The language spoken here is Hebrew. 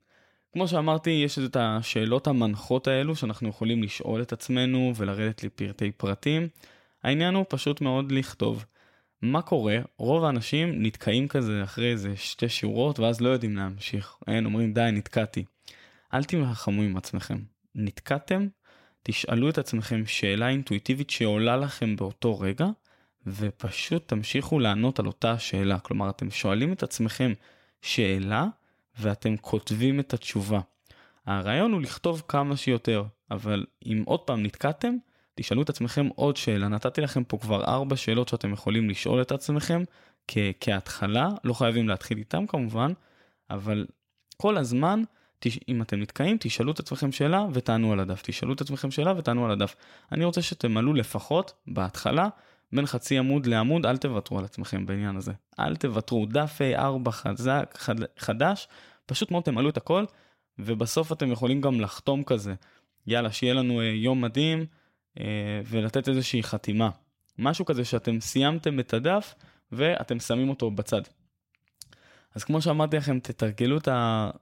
כמו שאמרתי, יש את השאלות המנחות האלו שאנחנו יכולים לשאול את עצמנו ולרדת לפרטי פרטים. העניין הוא פשוט מאוד לכתוב. מה קורה? רוב האנשים נתקעים כזה אחרי איזה שתי שורות ואז לא יודעים להמשיך. אין, אומרים די, נתקעתי. אל תמהכמו עם עצמכם. נתקעתם? תשאלו את עצמכם שאלה אינטואיטיבית שעולה לכם באותו רגע? ופשוט תמשיכו לענות על אותה שאלה, כלומר אתם שואלים את עצמכם שאלה ואתם כותבים את התשובה. הרעיון הוא לכתוב כמה שיותר, אבל אם עוד פעם נתקעתם, תשאלו את עצמכם עוד שאלה. נתתי לכם פה כבר ארבע שאלות שאתם יכולים לשאול את עצמכם כי, כהתחלה, לא חייבים להתחיל איתם כמובן, אבל כל הזמן, אם אתם נתקעים, תשאלו את עצמכם שאלה ותענו על הדף, תשאלו את עצמכם שאלה ותענו על הדף. אני רוצה שתמלאו לפחות בהתחלה. בין חצי עמוד לעמוד, אל תוותרו על עצמכם בעניין הזה. אל תוותרו, דף A, 4, חדש, פשוט מאוד תמלאו את הכל, ובסוף אתם יכולים גם לחתום כזה. יאללה, שיהיה לנו יום מדהים, ולתת איזושהי חתימה. משהו כזה שאתם סיימתם את הדף, ואתם שמים אותו בצד. אז כמו שאמרתי לכם, תתרגלו את